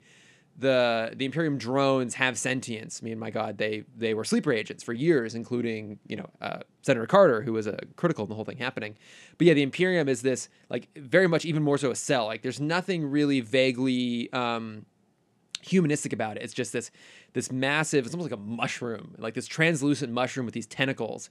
the the imperium drones have sentience i mean my god they they were sleeper agents for years including you know uh, senator carter who was a uh, critical in the whole thing happening but yeah the imperium is this like very much even more so a cell like there's nothing really vaguely um humanistic about it it's just this this massive it's almost like a mushroom like this translucent mushroom with these tentacles